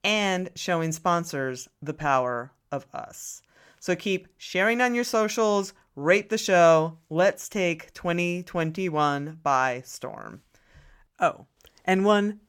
and showing sponsors the power of us. So keep sharing on your socials, rate the show. Let's take 2021 by storm. Oh, and one